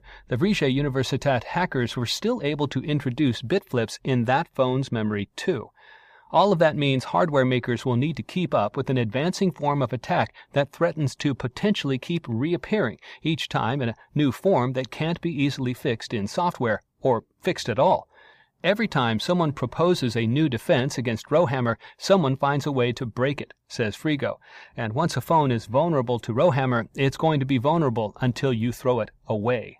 the Vrije Universitat hackers were still able to introduce bit flips in that phone's memory too. All of that means hardware makers will need to keep up with an advancing form of attack that threatens to potentially keep reappearing each time in a new form that can't be easily fixed in software or fixed at all. Every time someone proposes a new defense against rowhammer, someone finds a way to break it, says Frigo. And once a phone is vulnerable to rowhammer, it's going to be vulnerable until you throw it away.